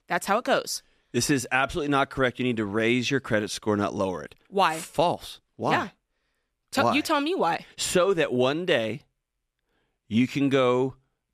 that's how it goes this is absolutely not correct. You need to raise your credit score, not lower it. Why? False. Why? Yeah. Tell, why? You tell me why. So that one day you can go